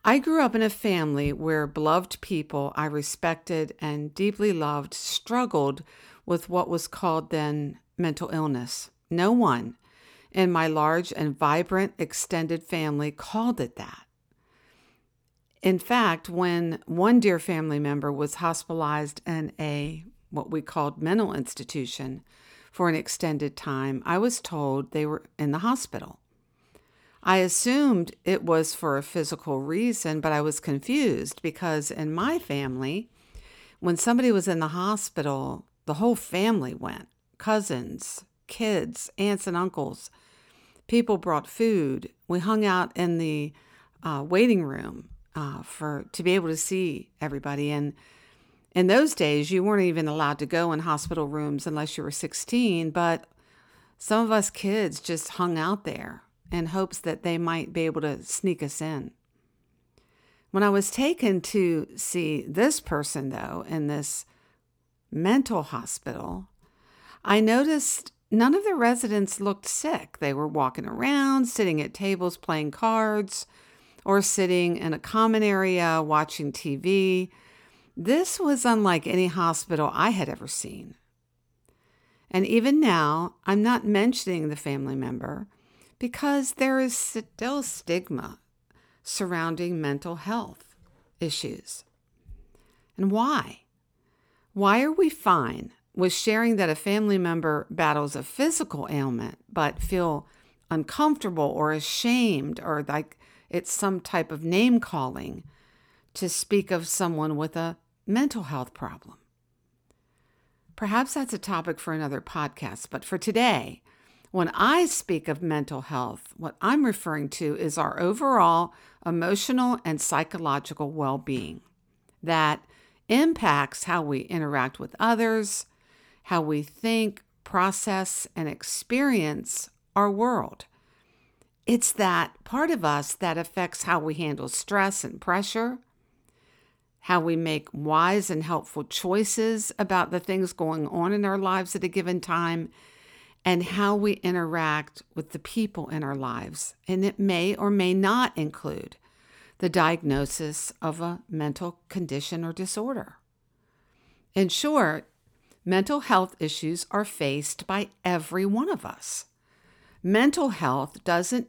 I grew up in a family where beloved people I respected and deeply loved struggled with what was called then mental illness. No one in my large and vibrant extended family called it that. In fact, when one dear family member was hospitalized in a what we called mental institution for an extended time, I was told they were in the hospital. I assumed it was for a physical reason, but I was confused because in my family, when somebody was in the hospital, the whole family went—cousins, kids, aunts and uncles. People brought food. We hung out in the uh, waiting room uh, for to be able to see everybody. And in those days, you weren't even allowed to go in hospital rooms unless you were sixteen. But some of us kids just hung out there. In hopes that they might be able to sneak us in. When I was taken to see this person, though, in this mental hospital, I noticed none of the residents looked sick. They were walking around, sitting at tables, playing cards, or sitting in a common area, watching TV. This was unlike any hospital I had ever seen. And even now, I'm not mentioning the family member because there is still stigma surrounding mental health issues. And why? Why are we fine with sharing that a family member battles a physical ailment but feel uncomfortable or ashamed or like it's some type of name-calling to speak of someone with a mental health problem? Perhaps that's a topic for another podcast, but for today, when I speak of mental health, what I'm referring to is our overall emotional and psychological well being that impacts how we interact with others, how we think, process, and experience our world. It's that part of us that affects how we handle stress and pressure, how we make wise and helpful choices about the things going on in our lives at a given time. And how we interact with the people in our lives. And it may or may not include the diagnosis of a mental condition or disorder. In short, mental health issues are faced by every one of us. Mental health doesn't